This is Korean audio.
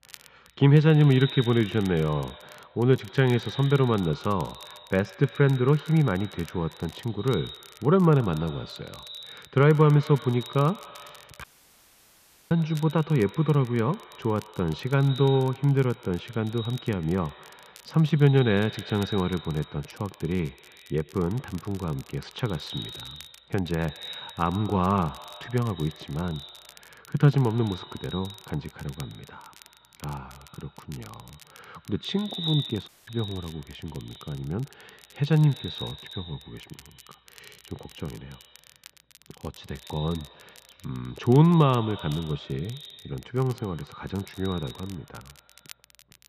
김혜자님은 이렇게 보내주셨네요. 오늘 직장에서 선배로 만나서 베스트 프렌드로 힘이 많이 돼 좋았던 친구를 오랜만에 만나고 왔어요. 드라이브하면서 보니까 단풍이 지난주보다 더 예쁘더라고요. 좋았던 시간도 힘들었던 시간도 함께하며 30여 년의 직장 생활을 보냈던 추억들이 예쁜 단풍과 함께 스쳐갔습니다. 현재 암과 투병하고 있지만 흩어짐 없는 모습 그대로 간직하려고 합니다. 아 그렇군요. 근데 친구분께서 투병을 하고 계신 겁니까 아니면 회자님께서 투병을 하고 계십니까? 좀 걱정이네요. 어찌 됐건 좋은 마음을 갖는 것이 이런 투병 생활에서 가장 중요하다고 합니다.